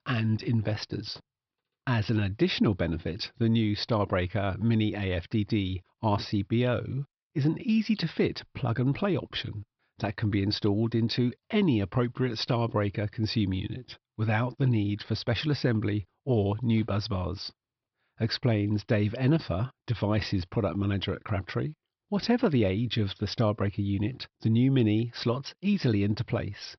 and investors. As an additional benefit, the new StarBreaker mini AFDD RCBO is an easy to fit plug and play option that can be installed into any appropriate StarBreaker consumer unit without the need for special assembly or new busbars, explains Dave Ennerfer, Devices product manager at Crabtree. Whatever the age of the Starbreaker unit, the new Mini slots easily into place,